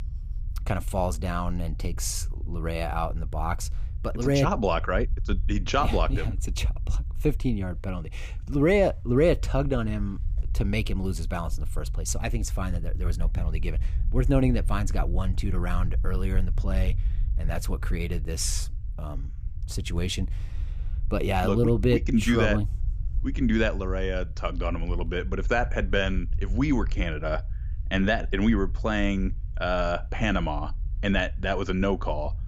kind of falls down and takes Lorrea out in the box. But it's Larea, a chop block, right? It's a he chop yeah, blocked him. Yeah, it's a chop block. Fifteen yard penalty. Larea, Larea tugged on him to make him lose his balance in the first place. So I think it's fine that there, there was no penalty given worth noting that Vines got one, two to round earlier in the play. And that's what created this um, situation. But yeah, Look, a little we, bit. We can, we can do that. Larea tugged on him a little bit, but if that had been, if we were Canada and that, and we were playing uh, Panama and that, that was a no call,